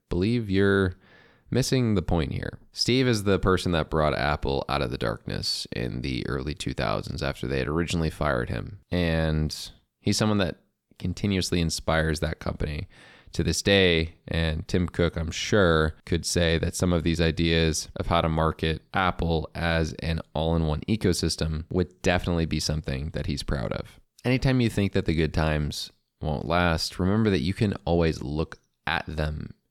believe you're. Missing the point here. Steve is the person that brought Apple out of the darkness in the early 2000s after they had originally fired him. And he's someone that continuously inspires that company to this day. And Tim Cook, I'm sure, could say that some of these ideas of how to market Apple as an all in one ecosystem would definitely be something that he's proud of. Anytime you think that the good times won't last, remember that you can always look at them.